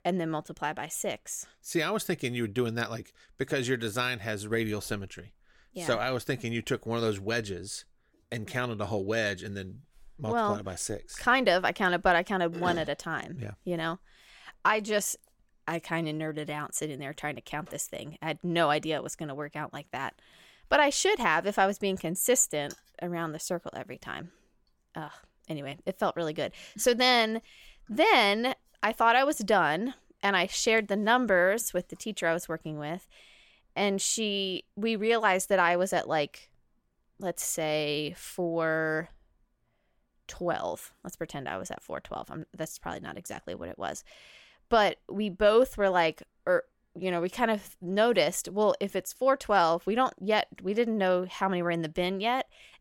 and then multiply by six see i was thinking you were doing that like because your design has radial symmetry yeah. so i was thinking you took one of those wedges and counted the whole wedge and then multiplied well, it by six kind of i counted but i counted one at a time yeah you know i just i kind of nerded out sitting there trying to count this thing i had no idea it was going to work out like that but i should have if i was being consistent around the circle every time uh anyway it felt really good so then then I thought I was done, and I shared the numbers with the teacher I was working with. And she, we realized that I was at like, let's say 412. Let's pretend I was at 412. I'm, that's probably not exactly what it was. But we both were like, you know we kind of noticed well if it's 412 we don't yet we didn't know how many were in the bin yet